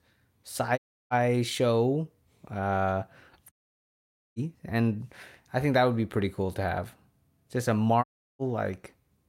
sci-fi show uh, and I think that would be pretty cool to have, just a Marvel-like